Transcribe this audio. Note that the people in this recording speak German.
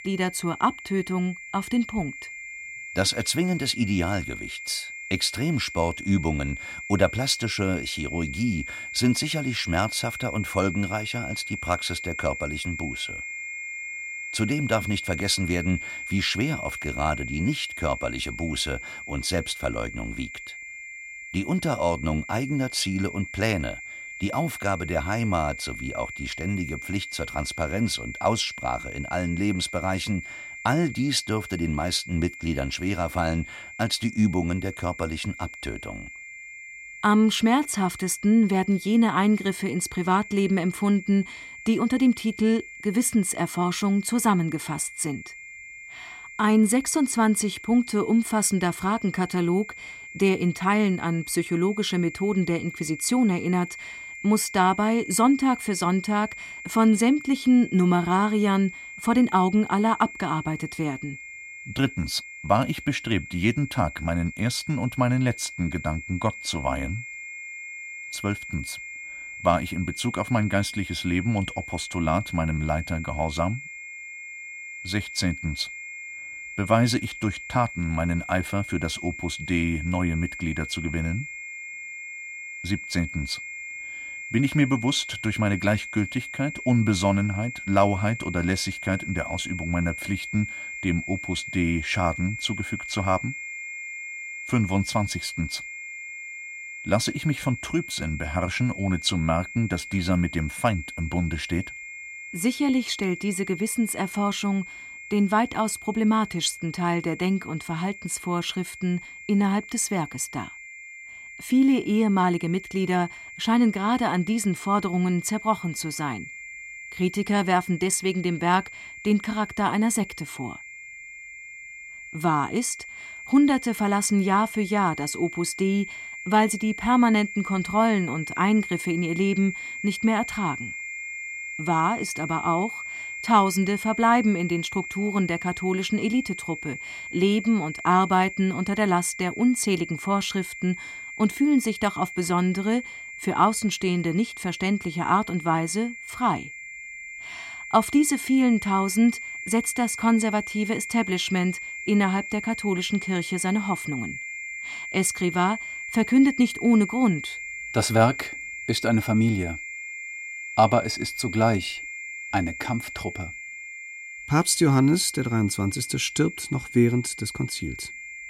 zur Abtötung auf den Punkt. Das Erzwingen des Idealgewichts. Extremsportübungen oder plastische Chirurgie sind sicherlich schmerzhafter und folgenreicher als die Praxis der körperlichen Buße. Zudem darf nicht vergessen werden, wie schwer oft gerade die nicht körperliche Buße und Selbstverleugnung wiegt. Die Unterordnung eigener Ziele und Pläne, die Aufgabe der Heimat sowie auch die ständige Pflicht zur Transparenz und Aussprache in allen Lebensbereichen, all dies dürfte den meisten Mitgliedern schwerer fallen als die Übungen der körperlichen Abtötung. Am schmerzhaftesten werden jene Eingriffe ins Privatleben empfunden, die unter dem Titel Gewissenserforschung zusammengefasst sind. Ein 26-Punkte-umfassender Fragenkatalog, der in Teilen an psychologische Methoden der Inquisition erinnert, muss dabei Sonntag für Sonntag von sämtlichen Numerariern vor den Augen aller abgearbeitet werden. Drittens, war ich bestrebt, jeden Tag meinen ersten und meinen letzten Gedanken Gott zu weihen? Zwölftens, war ich in Bezug auf mein geistliches Leben und Apostolat meinem Leiter gehorsam? Sechzehntens, beweise ich durch Taten meinen Eifer für das Opus D neue Mitglieder zu gewinnen? Siebzehntens, bin ich mir bewusst, durch meine Gleichgültigkeit, Unbesonnenheit, Lauheit oder Lässigkeit in der Ausübung meiner Pflichten dem Opus D Schaden zugefügt zu haben? 25. Lasse ich mich von Trübsinn beherrschen, ohne zu merken, dass dieser mit dem Feind im Bunde steht? Sicherlich stellt diese Gewissenserforschung den weitaus problematischsten Teil der Denk- und Verhaltensvorschriften innerhalb des Werkes dar. Viele ehemalige Mitglieder scheinen gerade an diesen Forderungen zerbrochen zu sein. Kritiker werfen deswegen dem Werk den Charakter einer Sekte vor. Wahr ist, Hunderte verlassen Jahr für Jahr das Opus Dei, weil sie die permanenten Kontrollen und Eingriffe in ihr Leben nicht mehr ertragen. Wahr ist aber auch, Tausende verbleiben in den Strukturen der katholischen Elitetruppe, leben und arbeiten unter der Last der unzähligen Vorschriften. Und fühlen sich doch auf besondere, für Außenstehende nicht verständliche Art und Weise frei. Auf diese vielen tausend setzt das konservative Establishment innerhalb der katholischen Kirche seine Hoffnungen. Escriva verkündet nicht ohne Grund: Das Werk ist eine Familie, aber es ist zugleich eine Kampftruppe. Papst Johannes, der 23. stirbt noch während des Konzils.